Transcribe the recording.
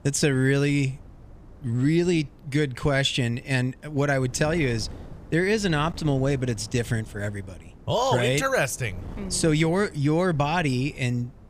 that's a really really good question and what i would tell you is there is an optimal way but it's different for everybody. Oh, right? interesting. Mm-hmm. So your your body and